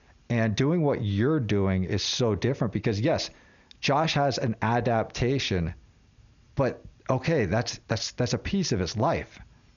and doing what you're doing is so different because, yes, josh has an adaptation, but, okay, that's, that's, that's a piece of his life.